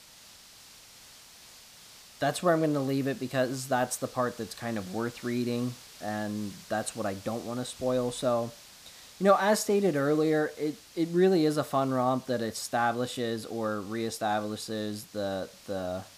That's where I'm going to leave it because that's the part that's kind of worth reading and that's what I don't want to spoil. So, you know, as stated earlier, it it really is a fun romp that establishes or reestablishes the the